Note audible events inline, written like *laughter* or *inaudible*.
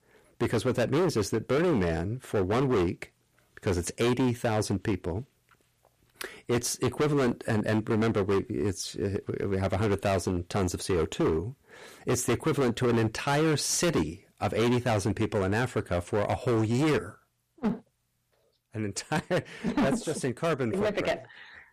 because what that means is that Burning Man for one week, because it's 80,000 people, it's equivalent. And, and remember, we it's we have 100,000 tons of CO2. It's the equivalent to an entire city. Of 80,000 people in Africa for a whole year. *laughs* An entire, that's just in carbon Significant. footprint.